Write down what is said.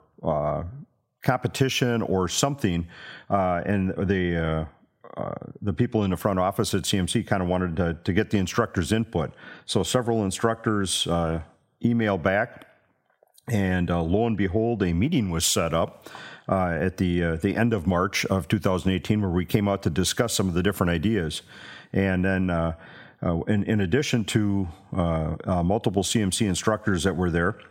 uh competition or something uh and the uh, uh the people in the front office at c m c kind of wanted to to get the instructor's input so several instructors uh email back and uh lo and behold a meeting was set up uh at the uh, the end of March of two thousand and eighteen where we came out to discuss some of the different ideas and then uh uh, in, in addition to uh, uh, multiple CMC instructors that were there,